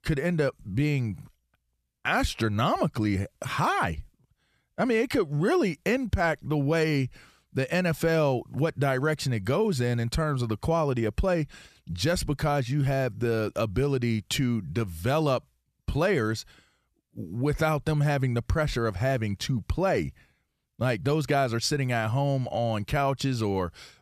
could end up being Astronomically high. I mean, it could really impact the way the NFL, what direction it goes in, in terms of the quality of play, just because you have the ability to develop players without them having the pressure of having to play. Like those guys are sitting at home on couches or,